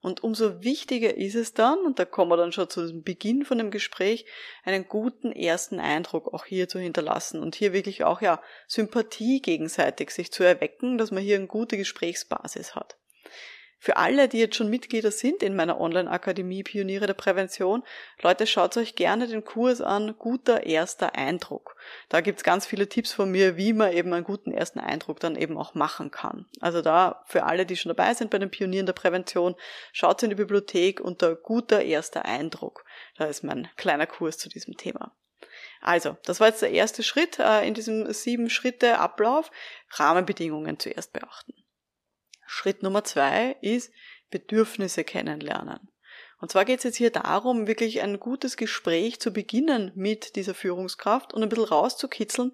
Und umso wichtiger ist es dann, und da kommen wir dann schon zu dem Beginn von dem Gespräch, einen guten ersten Eindruck auch hier zu hinterlassen und hier wirklich auch ja, Sympathie gegenseitig sich zu erwecken, dass man hier eine gute Gesprächsbasis hat. Für alle, die jetzt schon Mitglieder sind in meiner Online-Akademie Pioniere der Prävention, Leute, schaut euch gerne den Kurs an, guter erster Eindruck. Da gibt es ganz viele Tipps von mir, wie man eben einen guten ersten Eindruck dann eben auch machen kann. Also da für alle, die schon dabei sind bei den Pionieren der Prävention, schaut in die Bibliothek unter guter erster Eindruck. Da ist mein kleiner Kurs zu diesem Thema. Also, das war jetzt der erste Schritt in diesem sieben Schritte-Ablauf. Rahmenbedingungen zuerst beachten. Schritt Nummer zwei ist Bedürfnisse kennenlernen. Und zwar geht es jetzt hier darum, wirklich ein gutes Gespräch zu beginnen mit dieser Führungskraft und ein bisschen rauszukitzeln,